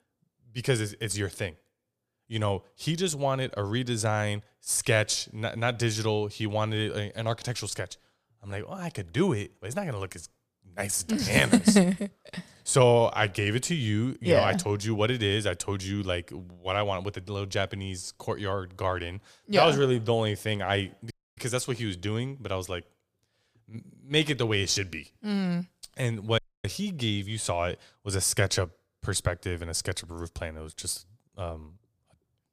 because it's, it's your thing, you know, he just wanted a redesign sketch, not, not digital. He wanted an architectural sketch. I'm like, well, I could do it, but it's not going to look as nice. as So I gave it to you. You yeah. know, I told you what it is. I told you like what I want with the little Japanese courtyard garden. Yeah. That was really the only thing I, because that's what he was doing, but I was like, make it the way it should be. Mm. And what he gave, you saw it was a sketch up Perspective and a sketch of a roof plan. It was just um